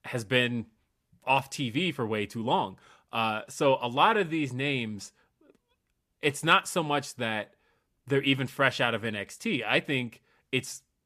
has been off TV for way too long. Uh, so a lot of these names, it's not so much that they're even fresh out of NXT, I think it's